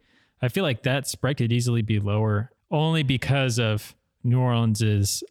I feel like that spread could easily be lower only because of New Orleans's